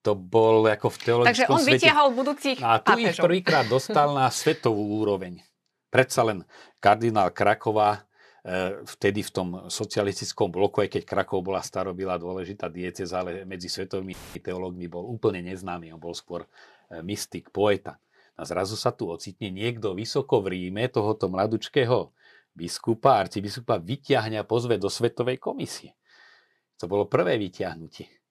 To bol ako v teologickom svete. Takže on svete. vytiahol budúcich no A tu ich prvýkrát dostal na svetovú úroveň. Predsa len kardinál Krakova vtedy v tom socialistickom bloku, aj keď Krakov bola starobila dôležitá dieťa medzi svetovými teológmi bol úplne neznámy. On bol skôr mystik, poeta. A zrazu sa tu ocitne niekto vysoko v Ríme tohoto mladučkého Biskupa, arcibiskupa vyťahňa pozve do Svetovej komisie. To bolo prvé vyťahnutie